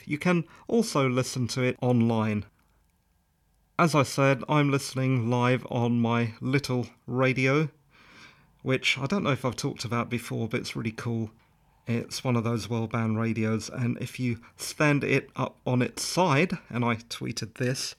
You can also listen to it online. As I said, I'm listening live on my little radio, which I don't know if I've talked about before, but it's really cool. It's one of those well-band radios, and if you stand it up on its side, and I tweeted this,